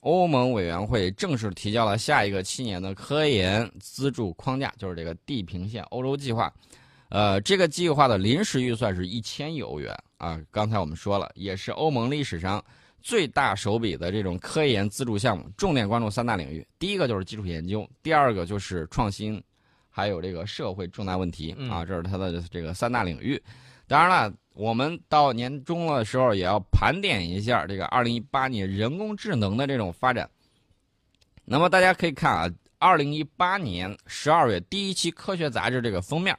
欧盟委员会正式提交了下一个七年的科研资助框架，就是这个“地平线欧洲计划”。呃，这个计划的临时预算是一千亿欧,欧元啊。刚才我们说了，也是欧盟历史上最大手笔的这种科研资助项目。重点关注三大领域：第一个就是基础研究，第二个就是创新，还有这个社会重大问题啊。这是它的这个三大领域。当然了。我们到年终了时候，也要盘点一下这个二零一八年人工智能的这种发展。那么大家可以看啊，二零一八年十二月第一期《科学》杂志这个封